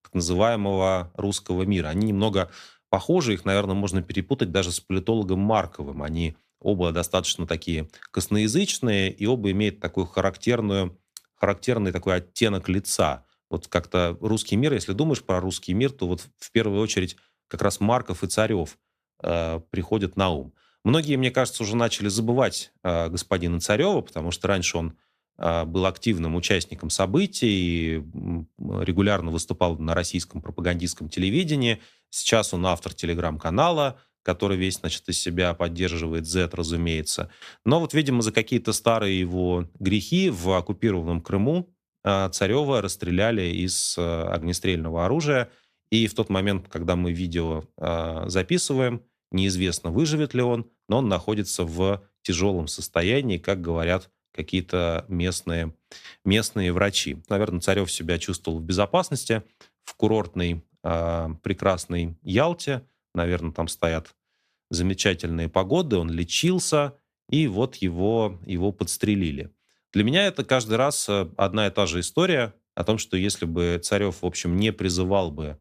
так называемого русского мира. Они немного похожи, их, наверное, можно перепутать даже с политологом Марковым. Они оба достаточно такие косноязычные, и оба имеют такой характерную характерный такой оттенок лица. Вот, как-то русский мир, если думаешь про русский мир, то вот в первую очередь как раз Марков и царев э, приходят на ум. Многие, мне кажется, уже начали забывать а, господина Царева, потому что раньше он а, был активным участником событий и м, регулярно выступал на российском пропагандистском телевидении. Сейчас он автор телеграм-канала, который весь, значит, из себя поддерживает Z, разумеется. Но вот, видимо, за какие-то старые его грехи в оккупированном Крыму а, Царева расстреляли из а, огнестрельного оружия. И в тот момент, когда мы видео а, записываем, Неизвестно, выживет ли он но он находится в тяжелом состоянии как говорят какие-то местные местные врачи наверное царев себя чувствовал в безопасности в курортной э, прекрасной ялте наверное там стоят замечательные погоды он лечился и вот его его подстрелили для меня это каждый раз одна и та же история о том что если бы царев в общем не призывал бы э,